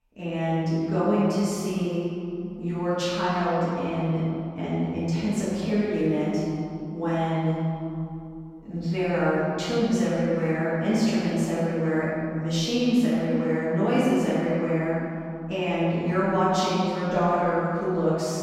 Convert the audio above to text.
And going to see your child in, an intensive care unit when there are tubes everywhere, instruments everywhere, machines everywhere, noises everywhere, and you're watching your daughter who looks